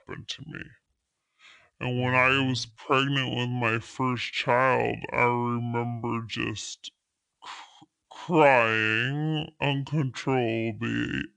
to me. And when I was pregnant with my first child, I remember just cr- crying uncontrollably,